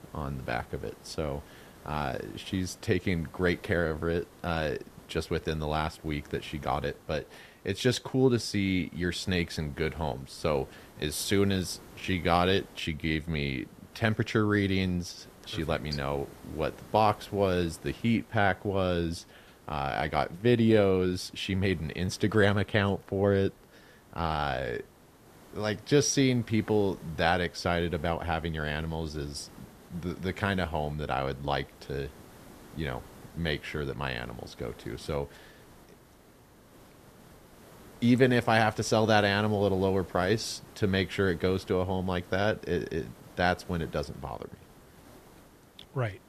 on the back of it. So uh, she's taking great care of it. Uh, just within the last week that she got it but it's just cool to see your snakes in good homes so as soon as she got it she gave me temperature readings Perfect. she let me know what the box was the heat pack was uh, I got videos she made an Instagram account for it uh like just seeing people that excited about having your animals is the the kind of home that I would like to you know Make sure that my animals go to, so even if I have to sell that animal at a lower price to make sure it goes to a home like that it, it that's when it doesn't bother me right.